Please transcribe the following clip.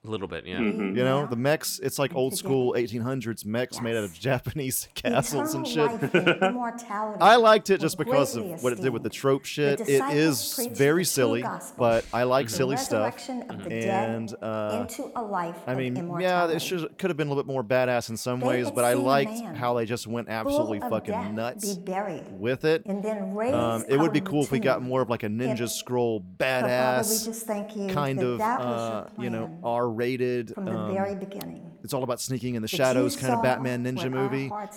A little bit, yeah. Mm-hmm. You know, the mechs—it's like old school 1800s mechs made out of Japanese castles and shit. I liked it just because of what it did with the trope shit. It is very silly, but I like mm-hmm. silly stuff. Mm-hmm. And uh, I mean, yeah, it could have been a little bit more badass in some ways, but I liked how they just went absolutely fucking nuts with it. Mm-hmm. Um, it would be cool if we got more of like a Ninja Scroll badass kind of, uh, you know, R rated, um, it's all about sneaking in the shadows kind of Batman ninja movie.